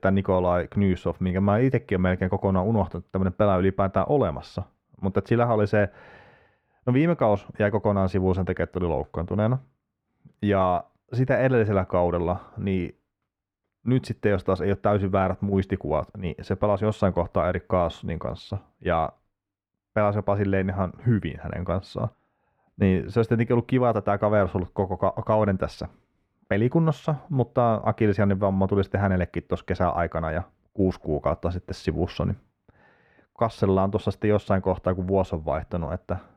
tämä Nikolai Knysov, minkä mä itsekin olen melkein kokonaan unohtanut, että tämmöinen ylipäätään olemassa. Mutta sillä oli se, no viime kausi jäi kokonaan sivuun sen oli loukkaantuneena. Ja sitä edellisellä kaudella, niin nyt sitten, jos taas ei ole täysin väärät muistikuvat, niin se pelasi jossain kohtaa eri kaasunin kanssa. Ja Pelasi jopa ihan hyvin hänen kanssaan. Niin se olisi tietenkin ollut kivaa, että tämä kaveri olisi ollut koko kauden tässä pelikunnossa, mutta Akilisianin vamma tuli sitten hänellekin tuossa kesän aikana ja kuusi kuukautta sitten sivussa. Kassella on tuossa sitten jossain kohtaa, kun vuosi on vaihtunut, että